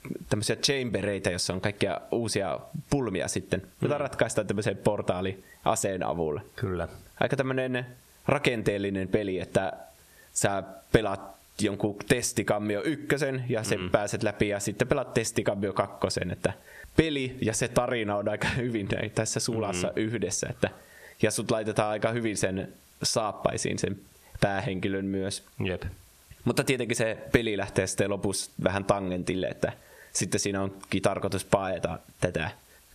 tämmöisiä chambereita, jossa on kaikkia uusia pulmia sitten, mm. ratkaistaan tämmöiseen portaali- aseen avulla. Kyllä. Aika tämmöinen rakenteellinen peli, että sä pelaat jonkun testikammio ykkösen ja se mm. pääset läpi ja sitten pelaat testikammio kakkosen, että peli ja se tarina on aika hyvin näin, tässä sulassa mm. yhdessä, että ja sut laitetaan aika hyvin sen saappaisiin, sen päähenkilön myös. Jep. Mutta tietenkin se peli lähtee sitten lopussa vähän tangentille, että sitten siinä on tarkoitus paeta tätä